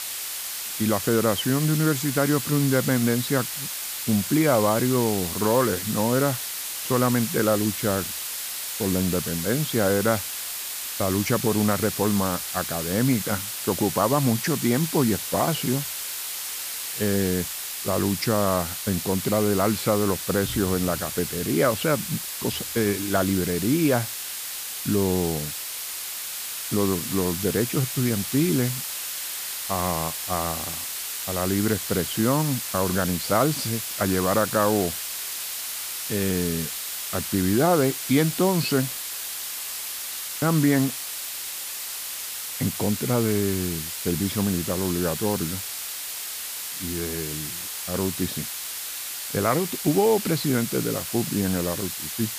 y la federación de universitarios pro independencia cumplía varios roles no era solamente la lucha por la independencia era la lucha por una reforma académica que ocupaba mucho tiempo y espacio eh, la lucha en contra del alza de los precios en la cafetería o sea eh, la librería lo los, los derechos estudiantiles a, a, a la libre expresión, a organizarse, a llevar a cabo eh, actividades y entonces también en contra del servicio militar obligatorio y del AROTC. Hubo presidentes de la FUP y en el AROTC